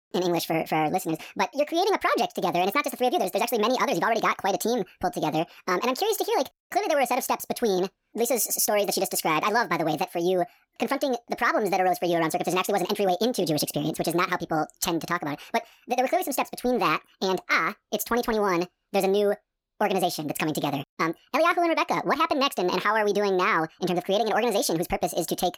in English for, for our listeners, but you're creating a project together and it's not just the three of you. There's, there's actually many others. You've already got quite a team pulled together. Um, and i'm curious to hear like clearly there were a set of steps between lisa's s- stories that she just described i love by the way that for you confronting the problems that arose for you around circumcision actually was an entryway into jewish experience which is not how people tend to talk about it but th- there were clearly some steps between that and ah it's 2021 there's a new organization that's coming together um Eliyahu and Rebecca, what happened next and, and how are we doing now in terms of creating an organization whose purpose is to take